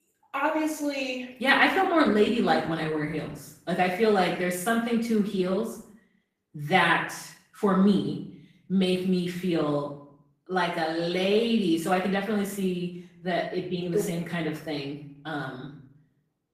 obviously Yeah, I feel more ladylike we- when I wear heels. Like I feel like there's something to heels that for me make me feel like a lady. So I can definitely see that it being the same kind of thing. Um